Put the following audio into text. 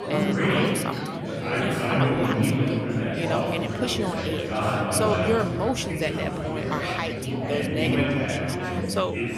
And I'm a little salty, you know, I'm a lot salty, you know, and it pushes you on edge. So your emotions at that point are hiding those negative emotions. So